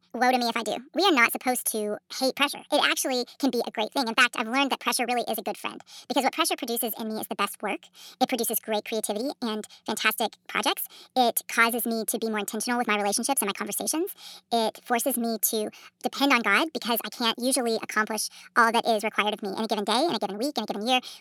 woe to me if I do. We are not supposed to hate pressure. It actually can be a great thing. In fact, I've learned that pressure really is a good friend because what pressure produces in me is the best work, it produces great creativity and fantastic. Projects. It causes me to be more intentional with my relationships and my conversations. It forces me to depend on God because I can't usually accomplish all that is required of me in a given day, in a given week, in a given year